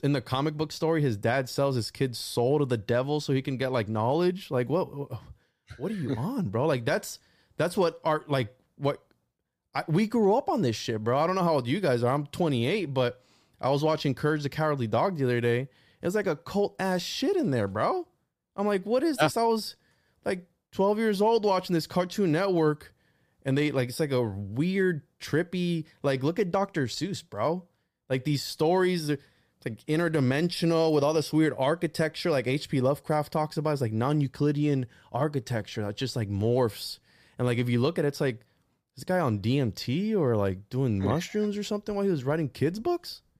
in the comic book story, his dad sells his kids soul to the devil. So he can get like knowledge. Like, what what are you on bro? Like that's, that's what art, like what I we grew up on this shit, bro. I don't know how old you guys are. I'm 28, but I was watching courage, the cowardly dog the other day. It was like a cult ass shit in there, bro. I'm like, what is this? Uh, I was like twelve years old watching this Cartoon Network and they like it's like a weird, trippy, like look at Dr. Seuss, bro. Like these stories like interdimensional with all this weird architecture, like HP Lovecraft talks about, it's like non-Euclidean architecture that just like morphs. And like if you look at it, it's like this guy on DMT or like doing mushrooms or something while he was writing kids' books.